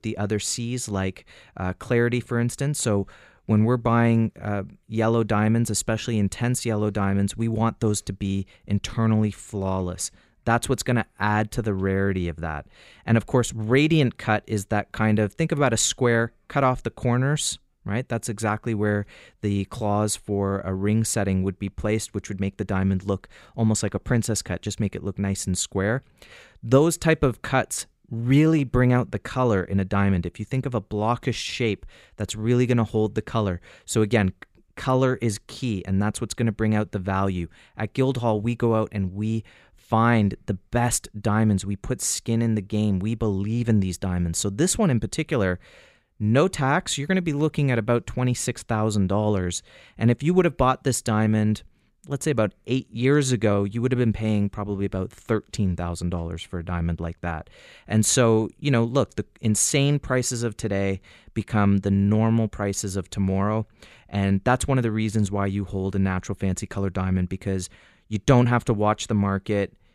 the other Cs, like uh, clarity, for instance. So. When we're buying uh, yellow diamonds, especially intense yellow diamonds, we want those to be internally flawless. That's what's going to add to the rarity of that. And of course, radiant cut is that kind of. Think about a square cut off the corners, right? That's exactly where the claws for a ring setting would be placed, which would make the diamond look almost like a princess cut. Just make it look nice and square. Those type of cuts. Really bring out the color in a diamond. If you think of a blockish shape, that's really going to hold the color. So, again, color is key and that's what's going to bring out the value. At Guildhall, we go out and we find the best diamonds. We put skin in the game. We believe in these diamonds. So, this one in particular, no tax, you're going to be looking at about $26,000. And if you would have bought this diamond, Let's say about eight years ago, you would have been paying probably about $13,000 for a diamond like that. And so, you know, look, the insane prices of today become the normal prices of tomorrow. And that's one of the reasons why you hold a natural, fancy color diamond because you don't have to watch the market.